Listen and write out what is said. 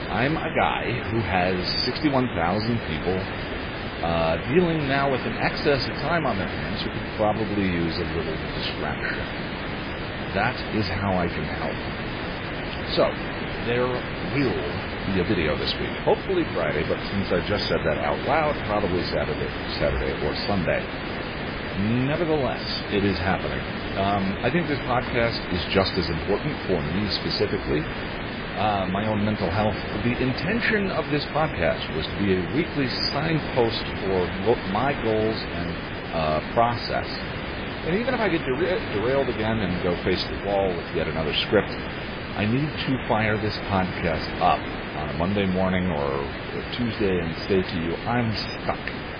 I'm a guy who has 61,000 people uh, dealing now with an excess of time on their hands who could probably use a little distraction. That is how I can help. So, there will be a video this week, hopefully Friday, but since I just said that out loud, probably Saturday Saturday or Sunday. Nevertheless, it is happening. Um, I think this podcast is just as important for me specifically, uh, my own mental health. The intention of this podcast was to be a weekly signpost for go- my goals and uh, process. And even if I get dera- derailed again and go face to wall with yet another script, I need to fire this podcast up on a Monday morning or Tuesday and say to you, I'm stuck.